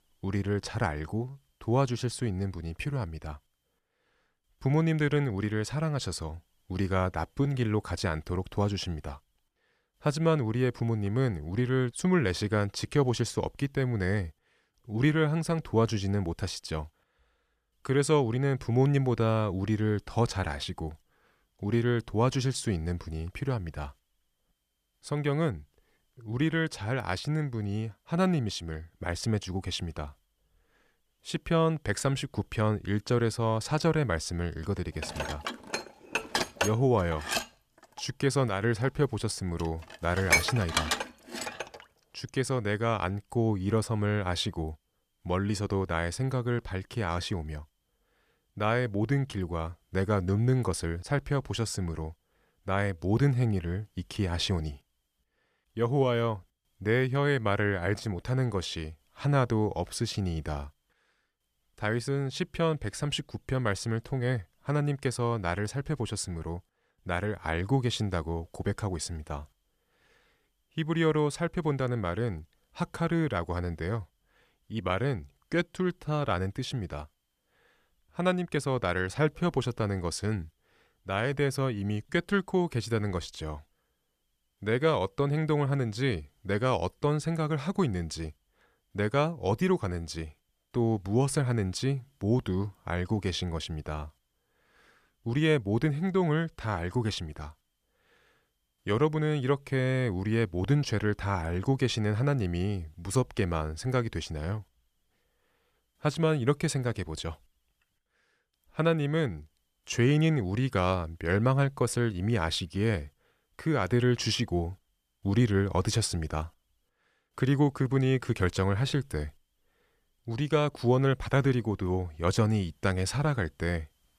우리를 잘 알고 도와주실 수 있는 분이 필요합니다. 부모님들은 우리를 사랑하셔서 우리가 나쁜 길로 가지 않도록 도와주십니다. 하지만 우리의 부모님은 우리를 24시간 지켜보실 수 없기 때문에 우리를 항상 도와주지는 못하시죠. 그래서 우리는 부모님보다 우리를 더잘 아시고 우리를 도와주실 수 있는 분이 필요합니다. 성경은 우리를 잘 아시는 분이 하나님이심을 말씀해주고 계십니다. 10편 139편 1절에서 4절의 말씀을 읽어드리겠습니다. 여호와여 주께서 나를 살펴보셨으므로 나를 아시나이다. 주께서 내가 앉고 일어섬을 아시고 멀리서도 나의 생각을 밝히 아시오며 나의 모든 길과 내가 눕는 것을 살펴보셨으므로 나의 모든 행위를 익히 아시오니 여호와여, 내 혀의 말을 알지 못하는 것이 하나도 없으시니이다. 다윗은 시편 139편 말씀을 통해 하나님께서 나를 살펴보셨으므로 나를 알고 계신다고 고백하고 있습니다. 히브리어로 살펴본다는 말은 하카르라고 하는데요, 이 말은 꿰뚫타라는 뜻입니다. 하나님께서 나를 살펴보셨다는 것은 나에 대해서 이미 꿰뚫고 계시다는 것이죠. 내가 어떤 행동을 하는지, 내가 어떤 생각을 하고 있는지, 내가 어디로 가는지, 또 무엇을 하는지 모두 알고 계신 것입니다. 우리의 모든 행동을 다 알고 계십니다. 여러분은 이렇게 우리의 모든 죄를 다 알고 계시는 하나님이 무섭게만 생각이 되시나요? 하지만 이렇게 생각해 보죠. 하나님은 죄인인 우리가 멸망할 것을 이미 아시기에 그 아들을 주시고 우리를 얻으셨습니다. 그리고 그분이 그 결정을 하실 때, 우리가 구원을 받아들이고도 여전히 이 땅에 살아갈